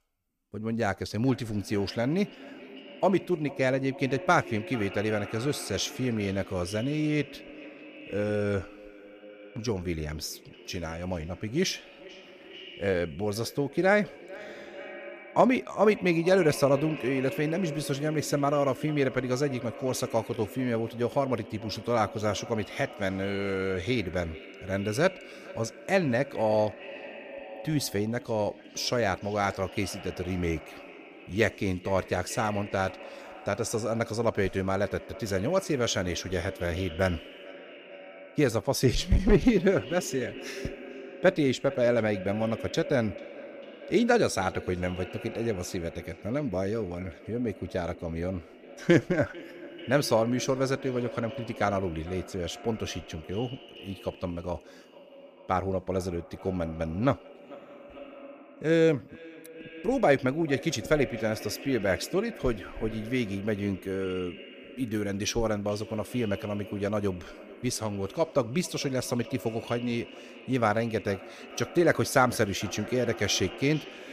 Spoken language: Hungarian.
Ö, hogy mondják ezt, hogy multifunkciós lenni. Amit tudni kell egyébként, egy pár film kivételével, neki az összes filmjének a zenéjét, John Williams csinálja mai napig is, borzasztó király. Ami, amit még így előre szaladunk, illetve én nem is biztos, hogy emlékszem már arra a filmjére, pedig az egyik nagy korszakalkotó filmje volt, hogy a harmadik típusú találkozások, amit 77-ben rendezett, az ennek a tűzfénynek a saját maga által készített remake jeként tartják számon, tehát, tehát, ezt az, ennek az alapjaitő már letette 18 évesen, és ugye 77-ben ki ez a fasz és mi, miről beszél. Peti és Pepe elemeikben vannak a cseten. Én nagy a szártok, hogy nem vagytok itt, egyem a szíveteket, Na, nem baj, jó van, jön még kutyára kamion. nem szar műsorvezető vagyok, hanem kritikán aluli pontosítsunk, jó? Így kaptam meg a pár hónappal ezelőtti kommentben. Na. próbáljuk meg úgy egy kicsit felépíteni ezt a Spielberg sztorit, hogy, hogy így végig megyünk időrendi sorrendben azokon a filmeken, amik ugye nagyobb visszhangot kaptak. Biztos, hogy lesz, amit ki fogok hagyni, nyilván rengeteg, csak tényleg, hogy számszerűsítsünk érdekességként.